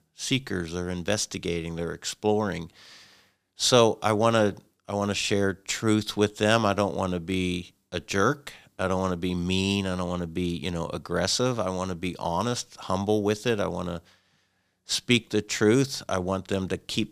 seekers they're investigating they're exploring so i want to i want to share truth with them i don't want to be a jerk I don't want to be mean, I don't want to be, you know, aggressive. I want to be honest, humble with it. I want to speak the truth. I want them to keep